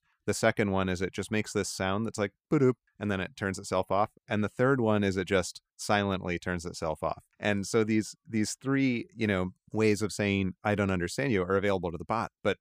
The second one is it just makes this sound that's like boo-doop and then it turns itself off. And the third one is it just silently turns itself off. And so these these three, you know, ways of saying I don't understand you are available to the bot. But